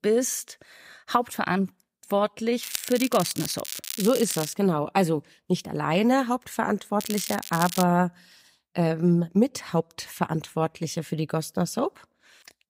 bist hauptverantwortlich für die Gostner Soap. So ist das, genau. Also nicht alleine Hauptverantwortliche, aber ähm, mit hauptverantwortliche für die Gostner Soap.